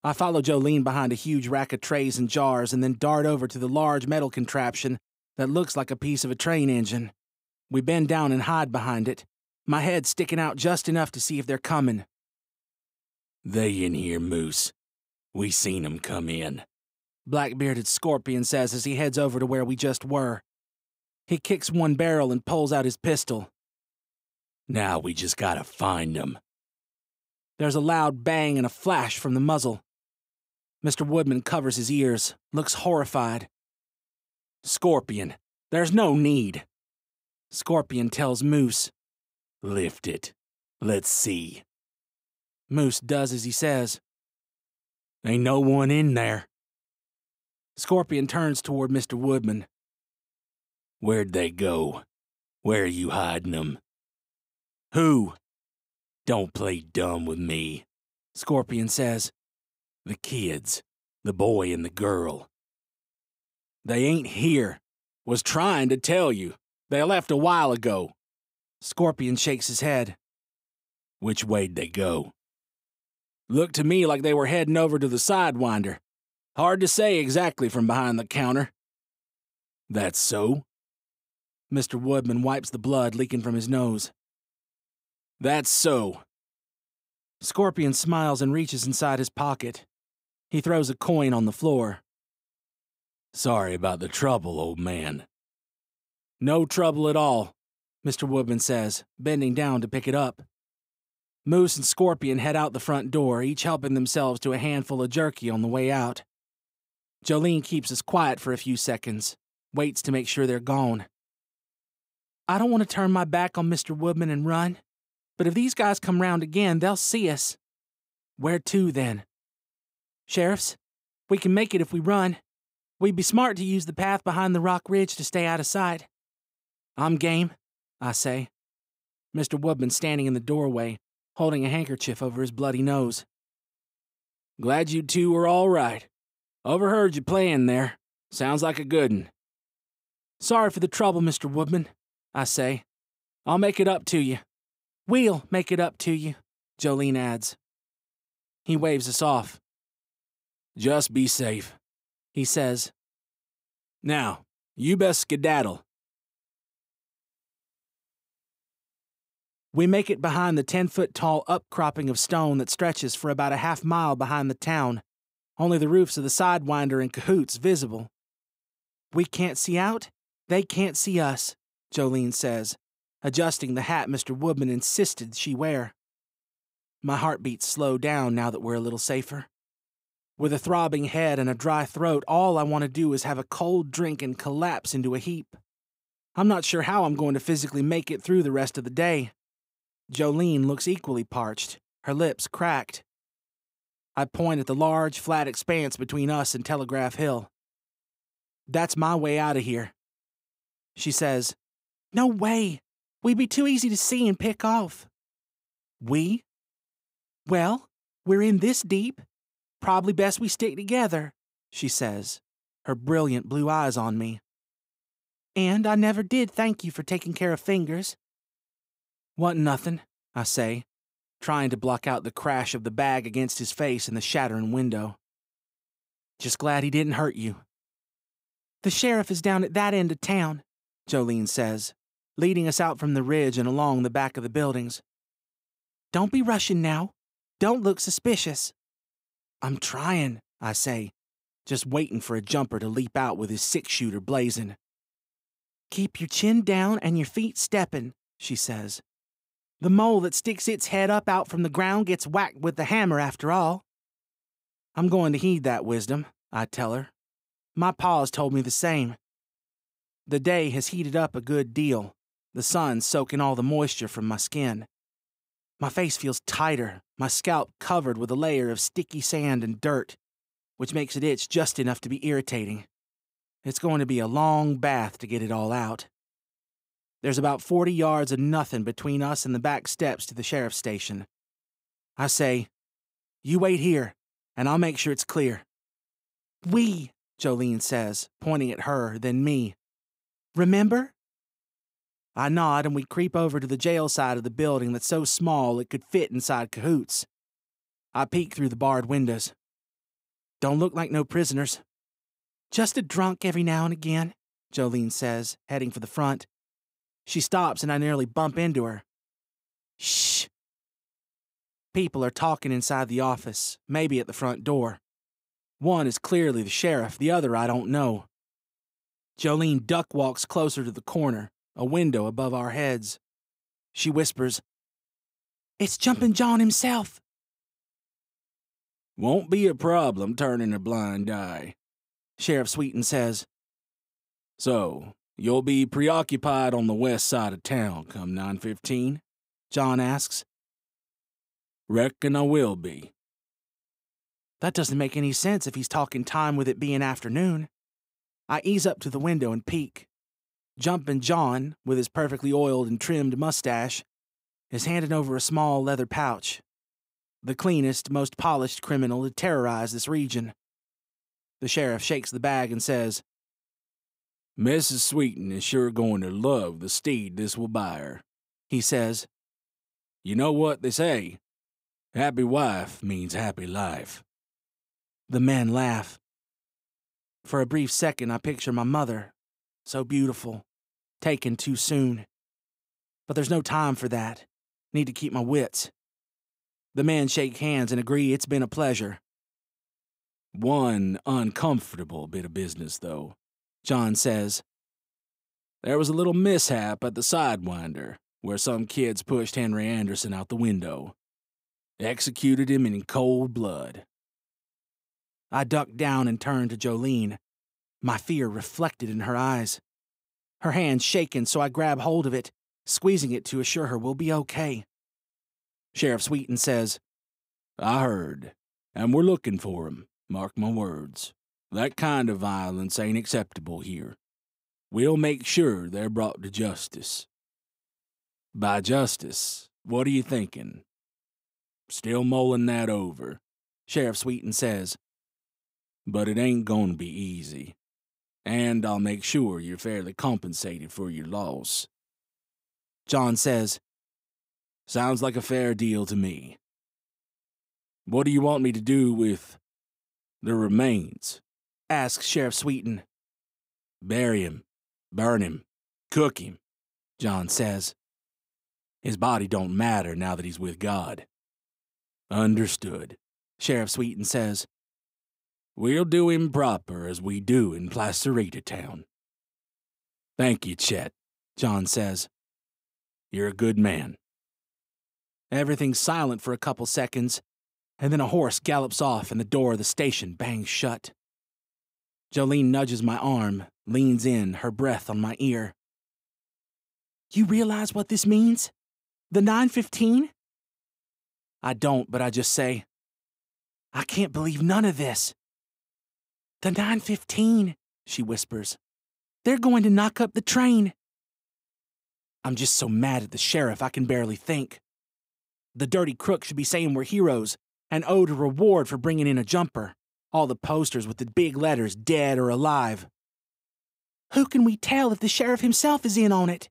I follow Jolene behind a huge rack of trays and jars and then dart over to the large metal contraption that looks like a piece of a train engine. We bend down and hide behind it, my head sticking out just enough to see if they're coming. They in here moose. We seen 'em come in. Blackbearded Scorpion says as he heads over to where we just were. He kicks one barrel and pulls out his pistol. Now we just got to find them. There's a loud bang and a flash from the muzzle. Mr. Woodman covers his ears, looks horrified. Scorpion, there's no need. Scorpion tells Moose, Lift it. Let's see. Moose does as he says. Ain't no one in there. Scorpion turns toward Mr. Woodman. Where'd they go? Where are you hiding them? Who? Don't play dumb with me. Scorpion says, the kids. The boy and the girl. They ain't here. Was trying to tell you. They left a while ago. Scorpion shakes his head. Which way'd they go? Looked to me like they were heading over to the Sidewinder. Hard to say exactly from behind the counter. That's so? Mr. Woodman wipes the blood leaking from his nose. That's so. Scorpion smiles and reaches inside his pocket. He throws a coin on the floor. Sorry about the trouble, old man. No trouble at all, mister Woodman says, bending down to pick it up. Moose and Scorpion head out the front door, each helping themselves to a handful of jerky on the way out. Jolene keeps us quiet for a few seconds, waits to make sure they're gone. I don't want to turn my back on mister Woodman and run, but if these guys come round again, they'll see us. Where to then? Sheriffs, we can make it if we run. We'd be smart to use the path behind the rock ridge to stay out of sight. I'm game, I say. Mr. Woodman standing in the doorway, holding a handkerchief over his bloody nose. Glad you two are all right. Overheard you playing there. Sounds like a good un. Sorry for the trouble, Mr. Woodman, I say. I'll make it up to you. We'll make it up to you, Jolene adds. He waves us off. Just be safe," he says. Now you best skedaddle. We make it behind the ten-foot-tall upcropping of stone that stretches for about a half mile behind the town. Only the roofs of the sidewinder and cahoots visible. We can't see out. They can't see us. Jolene says, adjusting the hat Mister Woodman insisted she wear. My heart beats slow down now that we're a little safer. With a throbbing head and a dry throat, all I want to do is have a cold drink and collapse into a heap. I'm not sure how I'm going to physically make it through the rest of the day. Jolene looks equally parched, her lips cracked. I point at the large, flat expanse between us and Telegraph Hill. That's my way out of here. She says, No way! We'd be too easy to see and pick off. We? Well, we're in this deep. Probably best we stick together, she says, her brilliant blue eyes on me. And I never did thank you for taking care of fingers. What nothing, I say, trying to block out the crash of the bag against his face in the shattering window. Just glad he didn't hurt you. The sheriff is down at that end of town, Jolene says, leading us out from the ridge and along the back of the buildings. Don't be rushing now. Don't look suspicious. I'm trying, I say, just waiting for a jumper to leap out with his six shooter blazing. Keep your chin down and your feet steppin', she says. The mole that sticks its head up out from the ground gets whacked with the hammer after all. I'm going to heed that wisdom, I tell her. My paws told me the same. The day has heated up a good deal. The sun's soaking all the moisture from my skin. My face feels tighter. My scalp covered with a layer of sticky sand and dirt, which makes it itch just enough to be irritating. It's going to be a long bath to get it all out. There's about forty yards of nothing between us and the back steps to the sheriff's station. I say, you wait here, and I'll make sure it's clear. We, Jolene says, pointing at her, then me. Remember. I nod and we creep over to the jail side of the building. That's so small it could fit inside cahoots. I peek through the barred windows. Don't look like no prisoners, just a drunk every now and again. Jolene says, heading for the front. She stops and I nearly bump into her. Shh. People are talking inside the office. Maybe at the front door. One is clearly the sheriff. The other I don't know. Jolene duck walks closer to the corner. A window above our heads. She whispers It's jumpin' John himself. Won't be a problem turning a blind eye, Sheriff Sweeton says. So you'll be preoccupied on the west side of town, come nine fifteen, John asks. Reckon I will be. That doesn't make any sense if he's talking time with it being afternoon. I ease up to the window and peek. Jumpin' John, with his perfectly oiled and trimmed mustache, is handing over a small leather pouch. The cleanest, most polished criminal to terrorize this region. The sheriff shakes the bag and says, "Mrs. Sweeten is sure going to love the steed this will buy her." He says, "You know what they say: happy wife means happy life." The men laugh. For a brief second, I picture my mother. So beautiful, taken too soon. But there's no time for that. Need to keep my wits. The men shake hands and agree it's been a pleasure. One uncomfortable bit of business, though, John says. There was a little mishap at the Sidewinder where some kids pushed Henry Anderson out the window, it executed him in cold blood. I ducked down and turned to Jolene. My fear reflected in her eyes. Her hand's shaken, so I grab hold of it, squeezing it to assure her we'll be okay. Sheriff Sweeton says, I heard, and we're looking for them. Mark my words. That kind of violence ain't acceptable here. We'll make sure they're brought to justice. By justice, what are you thinking? Still mulling that over, Sheriff Sweeton says. But it ain't gonna be easy. And I'll make sure you're fairly compensated for your loss. John says, Sounds like a fair deal to me. What do you want me to do with the remains? asks Sheriff Sweeton. Bury him, burn him, cook him, John says. His body don't matter now that he's with God. Understood, Sheriff Sweeton says. We'll do him proper as we do in Placerita Town. Thank you, Chet, John says. You're a good man. Everything's silent for a couple seconds, and then a horse gallops off and the door of the station bangs shut. Jolene nudges my arm, leans in, her breath on my ear. You realize what this means? The 915? I don't, but I just say, I can't believe none of this. The 915, she whispers. They're going to knock up the train. I'm just so mad at the sheriff, I can barely think. The dirty crook should be saying we're heroes and owed a reward for bringing in a jumper, all the posters with the big letters dead or alive. Who can we tell if the sheriff himself is in on it?